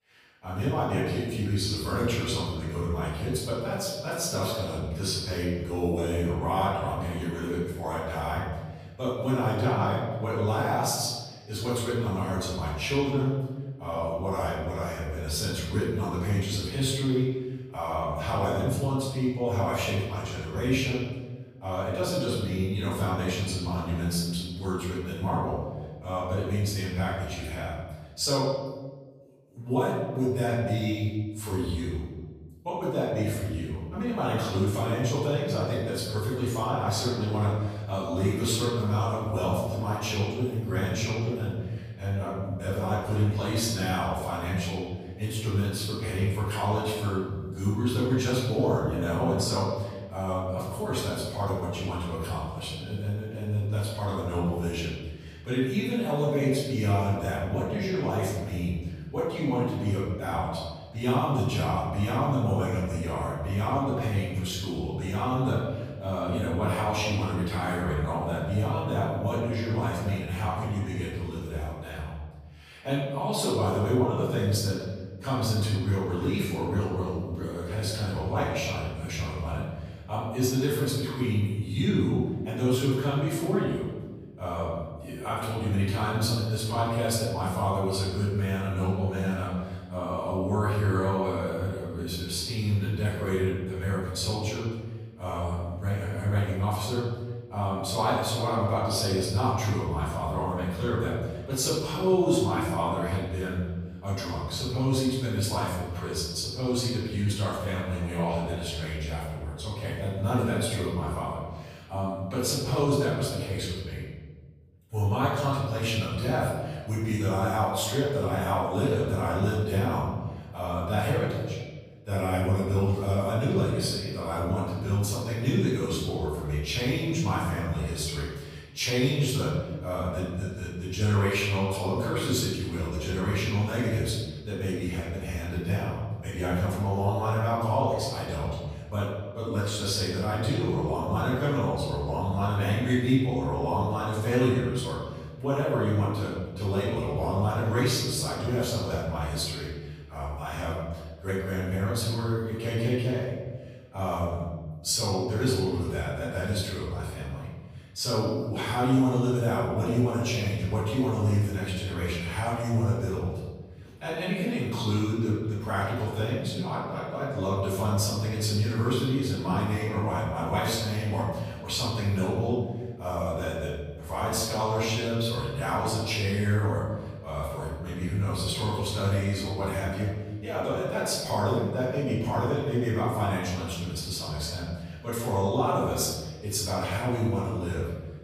I mean, there might be a few pieces of furniture or something that go to my kids, but that's that stuff's going to dissipate and go away or rot, or I'm going to get rid of it before I die. But when I die, what lasts is what's written on the hearts of my children, uh, what I what I have in a sense written on the pages of history, um, how I've influenced people, how I've shaped my generation. Uh, it doesn't just mean you know foundations and monuments and words written in marble, uh, but it means the impact that you've had. So. What would that be for you? what would that be for you i mean it might include financial things i think that's perfectly fine i certainly want to uh, leave a certain amount of wealth to my children and grandchildren and and I, bev and i put in place now financial instruments for paying for college for goobers that were just born you know and so uh, of course that's part of what you want to accomplish and, and, and that's part of a noble vision but it even elevates beyond that what does your life mean what do you want it to be about Beyond the job, beyond the mowing of the yard, beyond the paying for school, beyond the uh, you know what house you want to retire in and all that. Beyond that, what does your life mean, and how can you begin to live it out now? And also, by the way, one of the things that comes into real relief, or real, real uh, has kind of a light shine uh, shown upon it, um, is the difference between you and those who have come before you. Uh, I've told you many times in this podcast that my father was a good man, a noble man, a a war hero, an esteemed and decorated American soldier, uh, rank, a ranking officer. Um, so I so what I'm about to say is not true of my father. I want to make clear of that. But suppose my father had been a drunk. Suppose he'd spent his life in prison. Suppose he'd abused our family and we all had been estranged afterwards. Okay, that none of that's true of my father. Um, but suppose that was the case with me. Well, my contemplation of death would be that I outstrip, that I outlive, that I live down uh, that heritage, that I want to build a, a new legacy, that I want to build something new that goes forward for me, change my family history, change the, uh, the, the, the, the generational column curses, if you will, the generational negatives that maybe have been handed down. Maybe I come from a long line of alcoholics. I don't. But, but let's just say that I do, or a long line of criminals, or a long line of angry people, or a long line of failures, or whatever you want to, to label it a long line of racists. I do have some of that in my history. Um, I have great grandparents who were KKK. Um, so there is a little bit of that. that. That is true of my family. So, how do you want to live it out? What do you want to change? What do you want to leave the next generation? How do you want to build? And and it can include the the practical things. You know, I'd, I'd I'd love to fund something at some universities in my name or my wife's name or or something noble uh, that that provides scholarships or endows a chair or uh, for maybe who knows historical studies or what have you. Yeah, that's part of it. That may be part of it. It may be about financial instruments to some extent. But for a lot of us, it's about how we want to live.